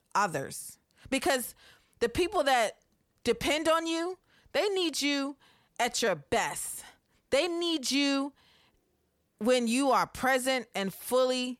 others. Because the people that depend on you, they need you at your best. They need you when you are present and fully